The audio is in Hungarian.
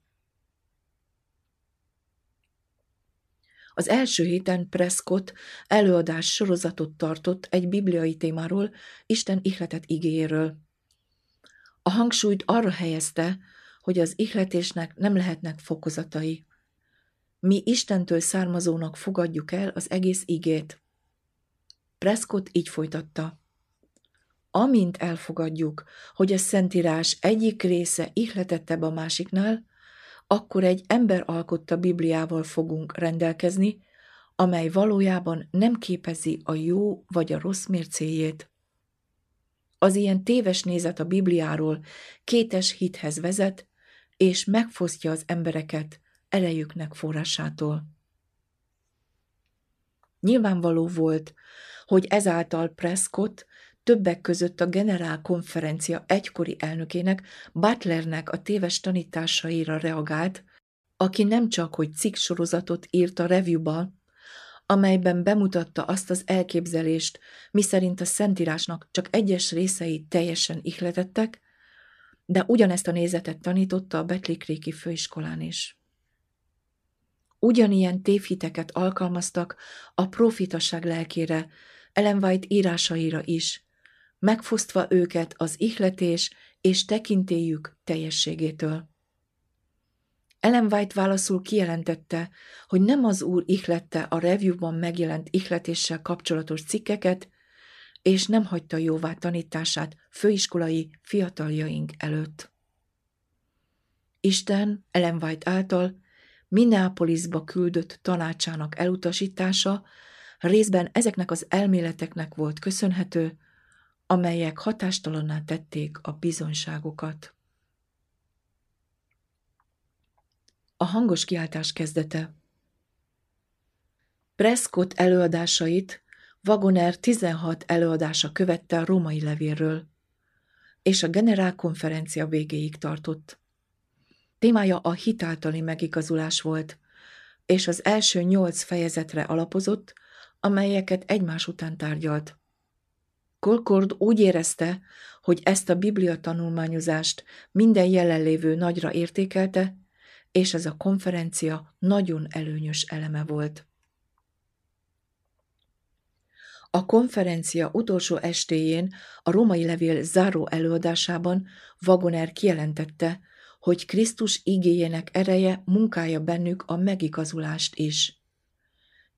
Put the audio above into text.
Az első héten Prescott előadás sorozatot tartott egy bibliai témáról, Isten ihletet igééről. A hangsúlyt arra helyezte, hogy az ihletésnek nem lehetnek fokozatai. Mi Istentől származónak fogadjuk el az egész igét. Prescott így folytatta. Amint elfogadjuk, hogy a Szentírás egyik része ihletettebb a másiknál, akkor egy ember alkotta Bibliával fogunk rendelkezni, amely valójában nem képezi a jó vagy a rossz mércéjét. Az ilyen téves nézet a Bibliáról kétes hithez vezet, és megfosztja az embereket elejüknek forrásától. Nyilvánvaló volt, hogy ezáltal Prescott, Többek között a generál konferencia egykori elnökének Butlernek a téves tanításaira reagált, aki nem csak hogy cikk sorozatot írt a review-bal, amelyben bemutatta azt az elképzelést, miszerint a szentírásnak csak egyes részei teljesen ihletettek, de ugyanezt a nézetet tanította a betlikréki főiskolán is. Ugyanilyen tévhiteket alkalmaztak a profitaság lelkére, ellen White írásaira is, megfosztva őket az ihletés és tekintélyük teljességétől. Ellen White válaszul kijelentette, hogy nem az úr ihlette a review megjelent ihletéssel kapcsolatos cikkeket, és nem hagyta jóvá tanítását főiskolai fiataljaink előtt. Isten Ellen White által Minneapolisba küldött tanácsának elutasítása részben ezeknek az elméleteknek volt köszönhető, amelyek hatástalanná tették a bizonyságokat. A hangos kiáltás kezdete Prescott előadásait Vagoner 16 előadása követte a római levélről, és a generálkonferencia végéig tartott. Témája a hitáltali megigazulás volt – és az első nyolc fejezetre alapozott, amelyeket egymás után tárgyalt. Kolkord úgy érezte, hogy ezt a biblia tanulmányozást minden jelenlévő nagyra értékelte, és ez a konferencia nagyon előnyös eleme volt. A konferencia utolsó estéjén a római levél záró előadásában Vagoner kijelentette, hogy Krisztus igéjének ereje munkája bennük a megigazulást is.